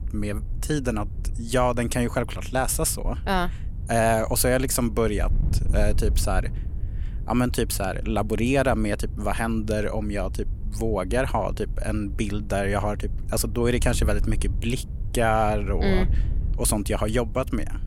med tiden att ja, den kan ju självklart läsas så. Ja. Eh, och så har jag liksom börjat... Eh, typ så här, men typ så här laborera med typ vad händer om jag typ vågar ha typ en bild där jag har typ, alltså då är det kanske väldigt mycket blickar och, mm. och sånt jag har jobbat med.